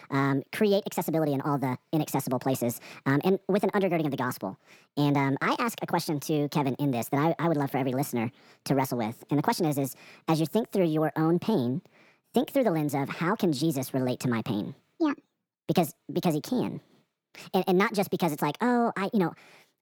um, create accessibility in all the inaccessible places um and with an undergirding of the gospel and um I ask a question to Kevin in this that I I would love for every listener to wrestle with and the question is is as you think through your own pain think through the lens of how can Jesus relate to my pain yeah because because he can and and not just because it's like oh I you know